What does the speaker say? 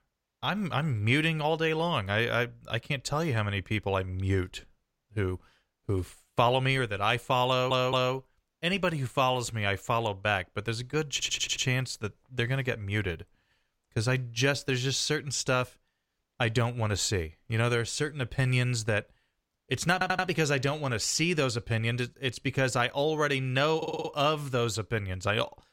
I'm I'm muting all day long. I, I, I can't tell you how many people I mute who who follow me or that I follow. Anybody who follows me, I follow back. but there's a good chance that they're gonna get muted because I just there's just certain stuff. I don't want to see. You know, there are certain opinions that it's not because I don't want to see those opinions. It's because I already know of those opinions. I,